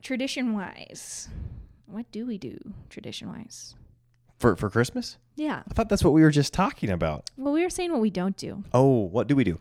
tradition wise? What do we do tradition wise? For, for christmas yeah i thought that's what we were just talking about well we were saying what we don't do oh what do we do